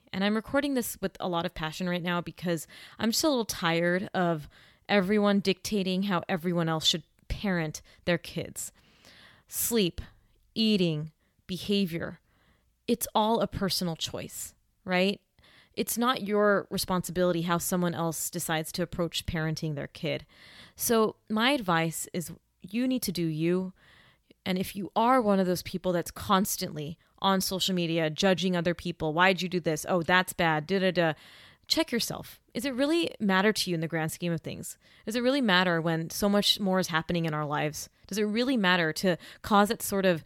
And I'm recording this with a lot of passion right now because I'm just a little tired of everyone dictating how everyone else should parent their kids sleep eating behavior it's all a personal choice right it's not your responsibility how someone else decides to approach parenting their kid so my advice is you need to do you and if you are one of those people that's constantly on social media judging other people why'd you do this oh that's bad da da check yourself does it really matter to you in the grand scheme of things does it really matter when so much more is happening in our lives does it really matter to cause that sort of